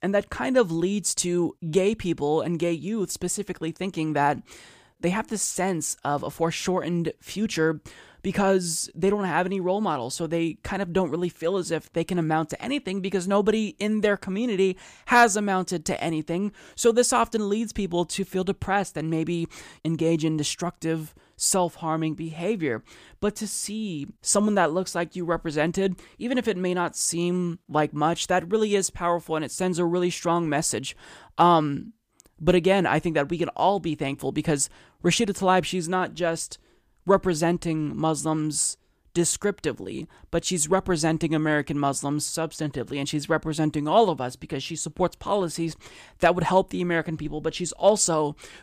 And that kind of leads to gay people and gay youth specifically thinking that they have this sense of a foreshortened future because they don't have any role models so they kind of don't really feel as if they can amount to anything because nobody in their community has amounted to anything so this often leads people to feel depressed and maybe engage in destructive self-harming behavior but to see someone that looks like you represented even if it may not seem like much that really is powerful and it sends a really strong message um but again, I think that we can all be thankful because Rashida Tlaib she's not just representing Muslims descriptively, but she's representing American Muslims substantively, and she's representing all of us because she supports policies that would help the American people. But she's also